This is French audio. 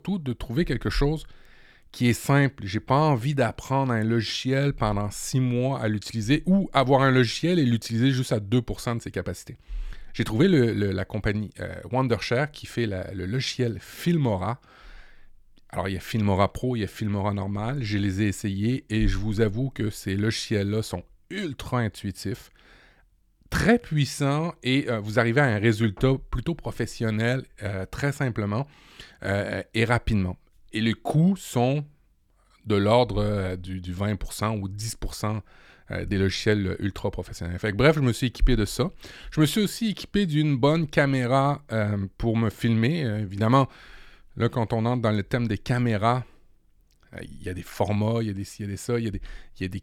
de trouver quelque chose qui est simple. J'ai pas envie d'apprendre un logiciel pendant six mois à l'utiliser ou avoir un logiciel et l'utiliser juste à 2% de ses capacités. J'ai trouvé le, le, la compagnie euh, Wondershare qui fait la, le logiciel Filmora. Alors il y a Filmora Pro, il y a Filmora Normal, je les ai essayés et je vous avoue que ces logiciels-là sont ultra-intuitifs, très puissants et euh, vous arrivez à un résultat plutôt professionnel euh, très simplement euh, et rapidement. Et les coûts sont de l'ordre euh, du, du 20% ou 10% euh, des logiciels euh, ultra-professionnels. Bref, je me suis équipé de ça. Je me suis aussi équipé d'une bonne caméra euh, pour me filmer, évidemment. Là, quand on entre dans le thème des caméras, il y a des formats, il y a des, ci, il y a des ça, il y a des, il y a des